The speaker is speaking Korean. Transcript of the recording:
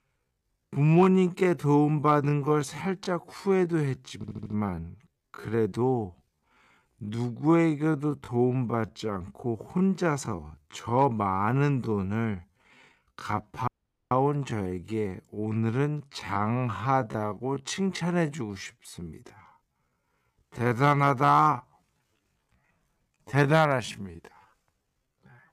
부모님께 도움받은 걸 살짝 후회도 했지만, 그래도, 누구에게도 도움받지 않고 혼자서 저 많은 돈을 갚아온 저에게 오늘은 장하다고 칭찬해 주고 싶습니다. 대단하다! 대단하십니다.